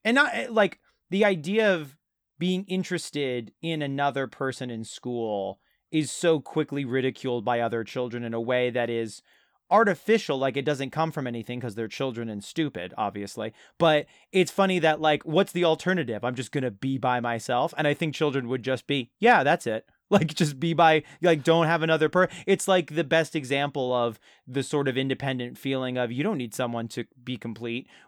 and not like the idea of being interested in another person in school is so quickly ridiculed by other children in a way that is artificial, like it doesn't come from anything because they're children and stupid, obviously. But it's funny that like what's the alternative? I'm just gonna be by myself. And I think children would just be, yeah, that's it. Like just be by like don't have another per it's like the best example of the sort of independent feeling of you don't need someone to be complete,